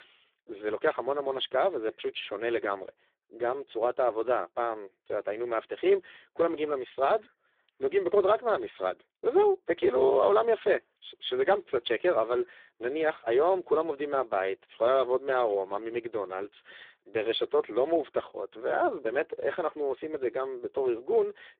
זה לוקח המון המון השקעה וזה פשוט שונה לגמרי. גם צורת העבודה, פעם יודע, היינו מאבטחים, כולם מגיעים למשרד. נוגעים בקוד רק מהמשרד וזהו וכאילו העולם יפה ש- שזה גם קצת שקר אבל נניח היום כולם עובדים מהבית את יכולה לעבוד מהרומה ממקדונלדס ברשתות לא מאובטחות ואז באמת איך אנחנו עושים את זה גם בתור ארגון